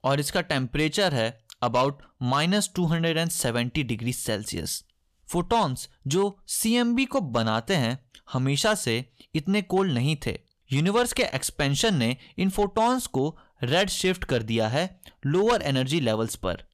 और इसका टेम्परेचर है about minus two degree Celsius photons जो सी को बनाते हैं हमेशा से इतने कोल्ड नहीं थे यूनिवर्स के एक्सपेंशन ने इन फोटॉन्स को रेड शिफ्ट कर दिया है लोअर एनर्जी लेवल्स पर